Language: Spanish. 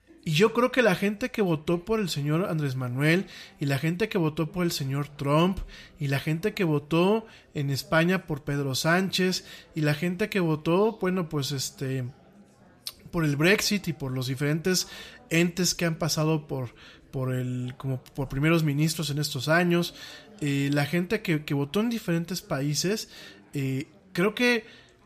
Y yo creo que la gente que votó por el señor Andrés Manuel, y la gente que votó por el señor Trump, y la gente que votó en España por Pedro Sánchez, y la gente que votó, bueno, pues este por el Brexit y por los diferentes entes que han pasado por por el, como por primeros ministros en estos años, eh, la gente que, que votó en diferentes países, eh, creo que